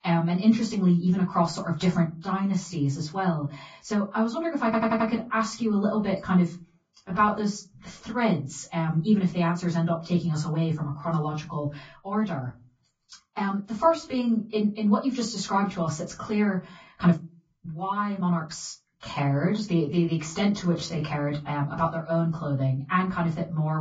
um, and interestingly, even across sort of different dynasties as well. So I was wondering if I could ask you a little bit kind of about those threads, um, even if the answers end up taking us away from a chronological order. Um, the first being in, in what you've just described to us, it's clear kind of why monarchs. Cared the the extent to which they cared um, about their own clothing and kind of that more